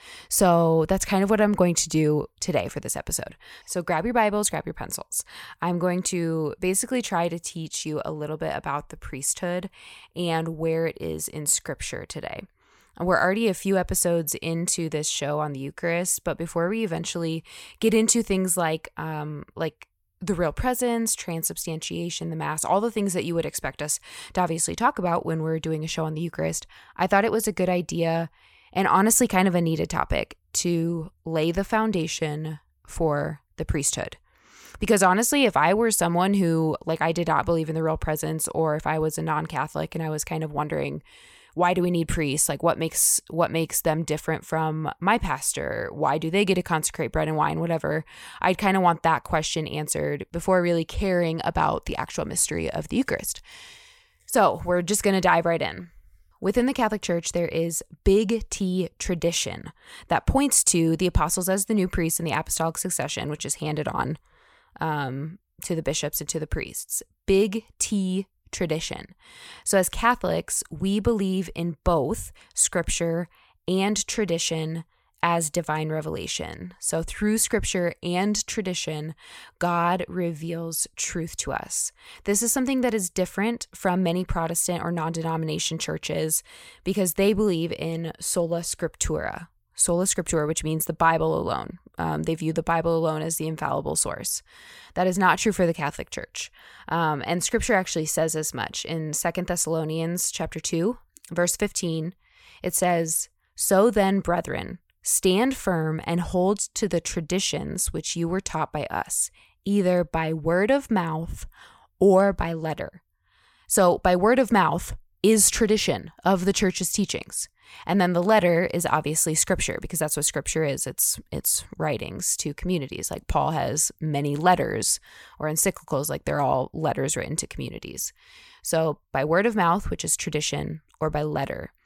So, that's kind of what I'm going to do. Today for this episode, so grab your Bibles, grab your pencils. I'm going to basically try to teach you a little bit about the priesthood and where it is in Scripture today. And we're already a few episodes into this show on the Eucharist, but before we eventually get into things like, um, like the real presence, transubstantiation, the Mass, all the things that you would expect us to obviously talk about when we're doing a show on the Eucharist. I thought it was a good idea and honestly kind of a needed topic to lay the foundation for the priesthood because honestly if i were someone who like i did not believe in the real presence or if i was a non-catholic and i was kind of wondering why do we need priests like what makes what makes them different from my pastor why do they get to consecrate bread and wine whatever i'd kind of want that question answered before really caring about the actual mystery of the eucharist so we're just going to dive right in within the catholic church there is big t tradition that points to the apostles as the new priests and the apostolic succession which is handed on um, to the bishops and to the priests big t tradition so as catholics we believe in both scripture and tradition as divine revelation. So through scripture and tradition, God reveals truth to us. This is something that is different from many Protestant or non-denomination churches because they believe in sola scriptura. Sola scriptura, which means the Bible alone. Um, they view the Bible alone as the infallible source. That is not true for the Catholic Church. Um, and Scripture actually says as much. In 2 Thessalonians chapter 2, verse 15, it says, so then, brethren stand firm and hold to the traditions which you were taught by us either by word of mouth or by letter so by word of mouth is tradition of the church's teachings and then the letter is obviously scripture because that's what scripture is it's it's writings to communities like paul has many letters or encyclicals like they're all letters written to communities so by word of mouth which is tradition or by letter